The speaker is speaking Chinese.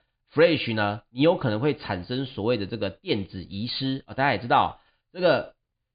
f r e s h 呢，你有可能会产生所谓的这个电子遗失啊、哦。大家也知道、哦，这个